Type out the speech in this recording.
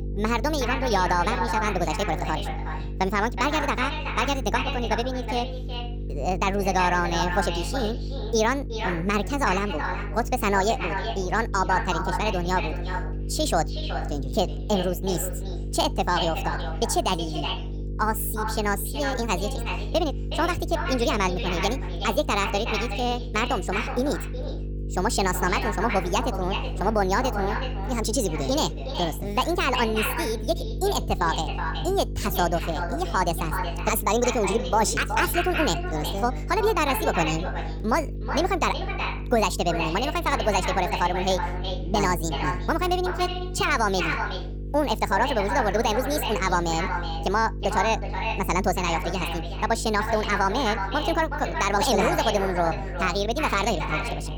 مردم ایران رو یادآور میشوند به گذشته پر افتخارشون و میفرمان که برگردید عقب برگردید نگاه بکنید و ببینید که در روزگاران خوش پیشین ایران مرکز عالم بود قطب صنایع بود ایران آبادترین کشور دنیا بود چی شد که, اینجوری که شد. امروز نیست چه اتفاقی افتاد به چه دلیلی آسیب شناسی این قضیه چیست ببینید شما وقتی که اینجوری عمل میکنید یعنی از یک طرف دارید میگید که مردم شما اینید شما شناسنامتون شما هویتتون شما بنیادتون یه همچین چیزی بوده اینه درسته و این که الان نیستید یک این اتفاقه این یه تصادفه این یه حادثه است اصل بر این بوده که اونجوری باشید اصلتون اونه درسته خب حالا بیایید بررسی بکنیم ما نمیخوایم در گذشته بمونیم ما نمیخوایم فقط به گذشته پر افتخارمون هی بنازیم بله. ما میخوایم ببینیم که چه عواملی اون افتخارات رو به وجود آورده بود و امروز نیست اون عوامل که ما دوچاره مثلا توسعه نیافتگی هستیم و با شناخت اون عوامل ما بتونیم کار در واقع امروز خودمون رو تغییر بدیم و فردای بهتری داشته باشیم